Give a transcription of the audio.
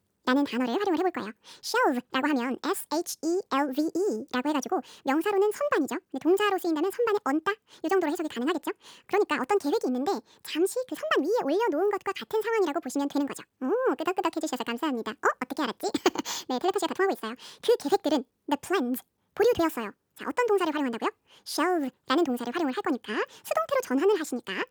단어를 활용을 해볼 거예요. shelf라고 하면 s h e l v e 라고 해 가지고 명사로는 선반이죠. 근데 동사로 쓰인다면 선반에 얹다. 요 정도로 해석이 가능하겠죠. 그러니까 어떤 계획이 있는데 잠시 그 선반 위에 올려 놓은 것과 같은 상황이라고 보시면 되는 거죠. 어, 끄덕끄덕 해 주셔서 감사합니다. 어, 어떻게 알았지? 네, 텔레파시가 다 통하고 있어요. 그 계획들은 the plans 보류되었어요. 자, 어떤 동사를 활용한다고요? shelve 라는 동사를 활용을 할 거니까, 수동태로 전환을 하시니까,